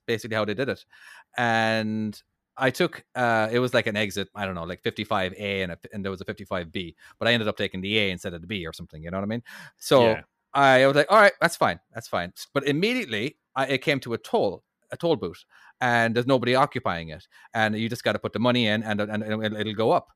basically how they did it. And, I took uh, it was like an exit. I don't know, like fifty-five A and and there was a fifty-five B, but I ended up taking the A instead of the B or something. You know what I mean? So yeah. I was like, "All right, that's fine, that's fine." But immediately I, it came to a toll a toll booth, and there is nobody occupying it, and you just got to put the money in, and and it'll go up.